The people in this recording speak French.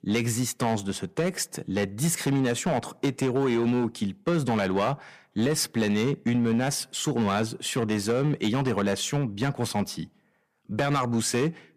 L'existence de ce texte, la discrimination entre hétéros et homo qu'il pose dans la loi laisse planer une menace sournoise sur des hommes ayant des relations bien consenties. Bernard Bousset